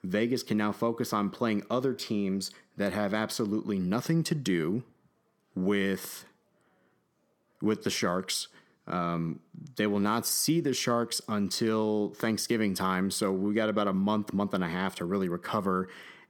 Vegas can now focus on playing other teams that have absolutely nothing to do. With, with the Sharks. Um, they will not see the Sharks until Thanksgiving time. So we got about a month, month and a half to really recover